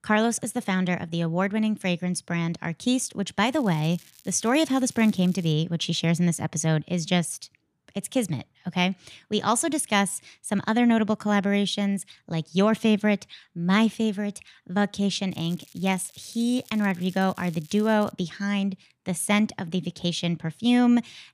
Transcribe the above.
Carlos is the founder of the award winning fragrance brand, Arquiste, which, by the way, the story of how this brand came to be, which he shares in this episode, is just. It's Kismet, okay? We also discuss some other notable collaborations like your favorite, my favorite, Vacation Inc. Yes, he and Rodrigo are the duo behind the scent of the vacation perfume